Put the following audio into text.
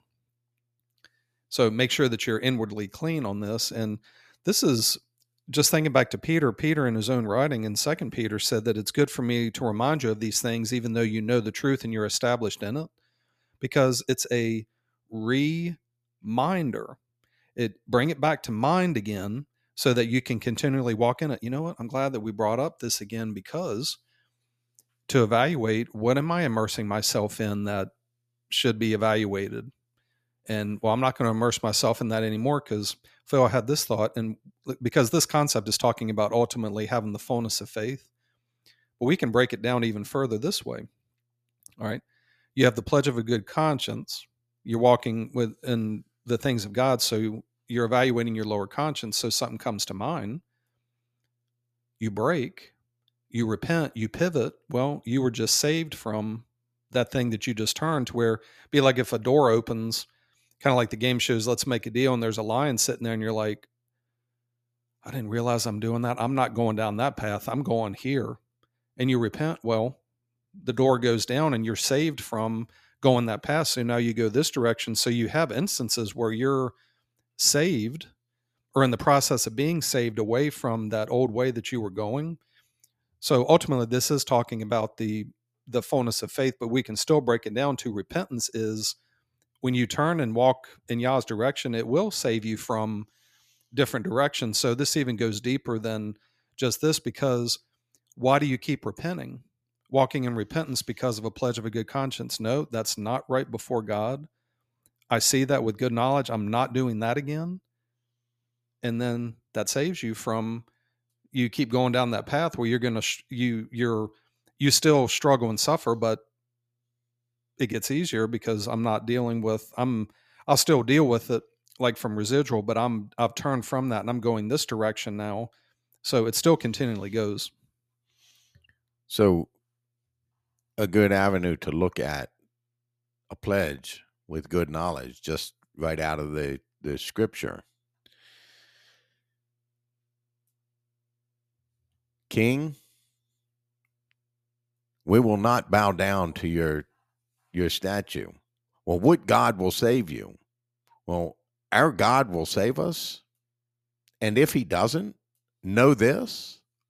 so make sure that you're inwardly clean on this, and this is just thinking back to Peter. Peter in his own writing in Second Peter said that it's good for me to remind you of these things, even though you know the truth and you're established in it, because it's a reminder. It bring it back to mind again, so that you can continually walk in it. You know what? I'm glad that we brought up this again because to evaluate what am I immersing myself in that should be evaluated. And well, I'm not going to immerse myself in that anymore because Phil had this thought, and because this concept is talking about ultimately having the fullness of faith. Well, we can break it down even further this way. All right, you have the pledge of a good conscience. You're walking with in the things of God, so you're evaluating your lower conscience. So something comes to mind. You break, you repent, you pivot. Well, you were just saved from that thing that you just turned to. Where be like if a door opens. Kind of like the game shows let's make a deal and there's a lion sitting there and you're like i didn't realize i'm doing that i'm not going down that path i'm going here and you repent well the door goes down and you're saved from going that path so now you go this direction so you have instances where you're saved or in the process of being saved away from that old way that you were going so ultimately this is talking about the the fullness of faith but we can still break it down to repentance is when you turn and walk in yah's direction it will save you from different directions so this even goes deeper than just this because why do you keep repenting walking in repentance because of a pledge of a good conscience no that's not right before god i see that with good knowledge i'm not doing that again and then that saves you from you keep going down that path where you're gonna sh- you you're you still struggle and suffer but it gets easier because i'm not dealing with i'm i'll still deal with it like from residual but i'm i've turned from that and i'm going this direction now so it still continually goes so a good avenue to look at a pledge with good knowledge just right out of the the scripture king we will not bow down to your your statue, well, what God will save you? Well, our God will save us, and if He doesn't know this,